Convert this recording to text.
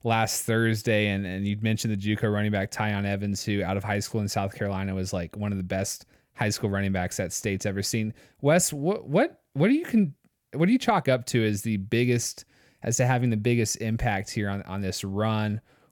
last Thursday and, and you'd mentioned the JUCO running back Tyon Evans, who out of high school in South Carolina was like one of the best high school running backs that state's ever seen. Wes, what what what do you can what do you chalk up to as the biggest as to having the biggest impact here on, on this run